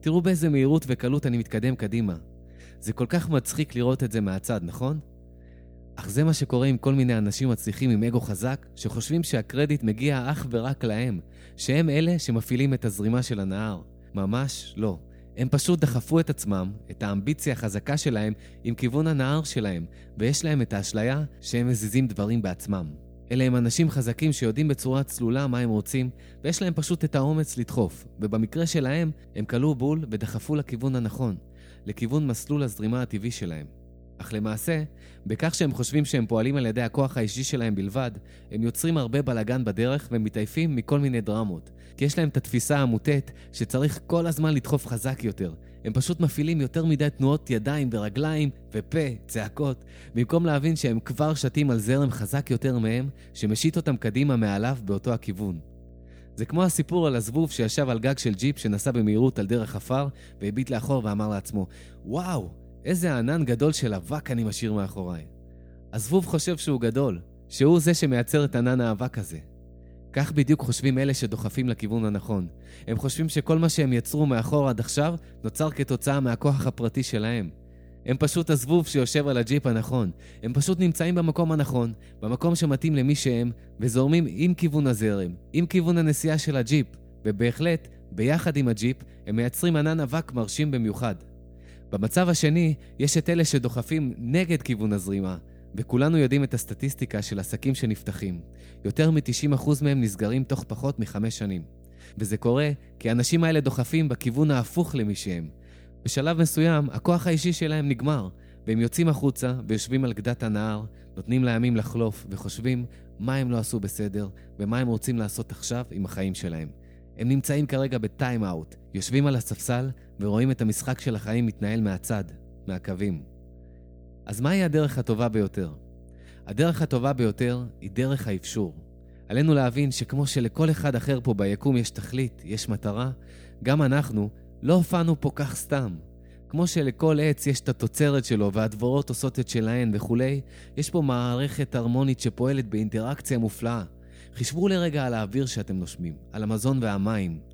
תראו באיזה מהירות וקלות אני מתקדם קדימה. זה כל כך מצחיק לראות את זה מהצד, נכון? אך זה מה שקורה עם כל מיני אנשים מצליחים עם אגו חזק, שחושבים שהקרדיט מגיע אך ורק להם, שהם אלה שמפעילים את הזרימה של הנהר. ממש לא. הם פשוט דחפו את עצמם, את האמביציה החזקה שלהם, עם כיוון הנהר שלהם, ויש להם את האשליה שהם מזיזים דברים בעצמם. אלה הם אנשים חזקים שיודעים בצורה צלולה מה הם רוצים, ויש להם פשוט את האומץ לדחוף, ובמקרה שלהם, הם כלו בול ודחפו לכיוון הנכון, לכיוון מסלול הזרימה הטבעי שלהם. אך למעשה, בכך שהם חושבים שהם פועלים על ידי הכוח האישי שלהם בלבד, הם יוצרים הרבה בלגן בדרך ומתעייפים מכל מיני דרמות. כי יש להם את התפיסה המוטעית שצריך כל הזמן לדחוף חזק יותר. הם פשוט מפעילים יותר מדי תנועות ידיים ורגליים ופה, צעקות, במקום להבין שהם כבר שתים על זרם חזק יותר מהם, שמשיט אותם קדימה מעליו באותו הכיוון. זה כמו הסיפור על הזבוב שישב על גג של ג'יפ שנסע במהירות על דרך עפר, והביט לאחור ואמר לעצמו, וואו! איזה ענן גדול של אבק אני משאיר מאחוריי. הזבוב חושב שהוא גדול, שהוא זה שמייצר את ענן האבק הזה. כך בדיוק חושבים אלה שדוחפים לכיוון הנכון. הם חושבים שכל מה שהם יצרו מאחור עד עכשיו, נוצר כתוצאה מהכוח הפרטי שלהם. הם פשוט הזבוב שיושב על הג'יפ הנכון. הם פשוט נמצאים במקום הנכון, במקום שמתאים למי שהם, וזורמים עם כיוון הזרם, עם כיוון הנסיעה של הג'יפ. ובהחלט, ביחד עם הג'יפ, הם מייצרים ענן אבק מרשים במיוחד. במצב השני, יש את אלה שדוחפים נגד כיוון הזרימה, וכולנו יודעים את הסטטיסטיקה של עסקים שנפתחים. יותר מ-90% מהם נסגרים תוך פחות מחמש שנים. וזה קורה כי האנשים האלה דוחפים בכיוון ההפוך למי שהם. בשלב מסוים, הכוח האישי שלהם נגמר, והם יוצאים החוצה ויושבים על גדת הנהר, נותנים לימים לחלוף, וחושבים מה הם לא עשו בסדר, ומה הם רוצים לעשות עכשיו עם החיים שלהם. הם נמצאים כרגע בטיים אאוט, יושבים על הספסל ורואים את המשחק של החיים מתנהל מהצד, מהקווים. אז מהי הדרך הטובה ביותר? הדרך הטובה ביותר היא דרך האפשור. עלינו להבין שכמו שלכל אחד אחר פה ביקום יש תכלית, יש מטרה, גם אנחנו לא הופענו פה כך סתם. כמו שלכל עץ יש את התוצרת שלו והדבורות עושות את שלהן וכולי, יש פה מערכת הרמונית שפועלת באינטראקציה מופלאה. חישבו לרגע על האוויר שאתם נושמים, על המזון והמים,